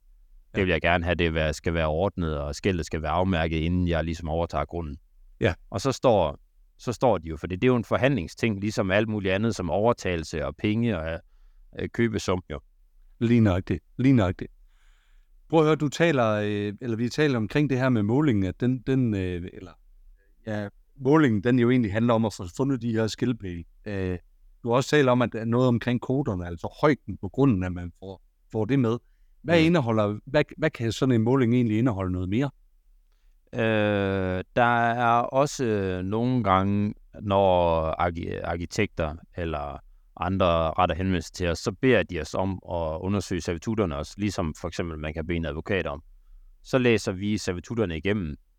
Ja. Det vil jeg gerne have, det hvad skal være ordnet, og skældet skal være afmærket, inden jeg ligesom overtager grunden. Ja. Og så står, så står, de jo, for det er jo en forhandlingsting, ligesom alt muligt andet, som overtagelse og penge og købe øh, købesum. Jo. Lige nok det, Lige nok det. Prøv at høre, du taler, øh, eller vi taler omkring det her med målingen, at den, den øh, ja, målingen, den jo egentlig handler om at få fundet de her skildpæle. Øh, du har også talt om, at der er noget omkring koderne, altså højden på grunden, at man får, får det med. Hvad mm. indeholder, hvad, hvad, kan sådan en måling egentlig indeholde noget mere? Øh, der er også nogle gange, når arkitekter eller andre retter henvendelse til os, så beder de os om at undersøge servitutterne også, ligesom for eksempel man kan bede en advokat om. Så læser vi servitutterne igennem